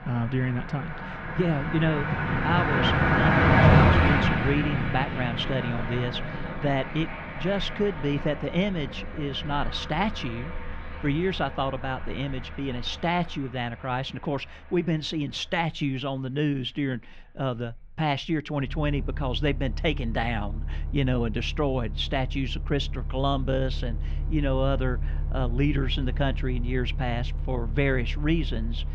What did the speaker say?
uh, during that time. Yeah. You know, I was. Uh, thinking as i was doing some reading and background study on this that it just could be that the image is not a statue for years i thought about the image being a statue of the antichrist and of course we've been seeing statues on the news during uh, the past year 2020 because they've been taken down you know and destroyed statues of christopher columbus and you know other uh, leaders in the country in years past for various reasons